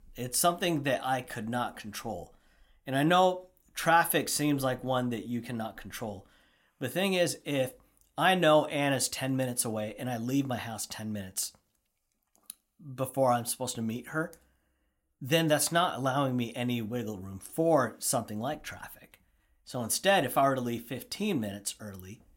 It's something that I could not control. And I know traffic seems like one that you cannot control. But the thing is, if I know Anna's 10 minutes away and I leave my house 10 minutes before I'm supposed to meet her. Then that's not allowing me any wiggle room for something like traffic. So instead, if I were to leave 15 minutes early,